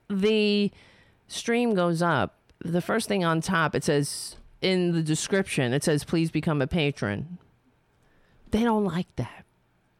the stream goes up the first thing on top it says in the description it says please become a patron they don't like that.